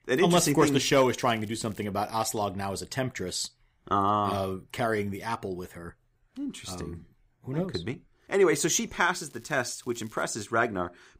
it's of course thing- the show is trying to do something about oslog now as a temptress uh, uh, carrying the apple with her interesting um, who that knows could be anyway so she passes the test which impresses ragnar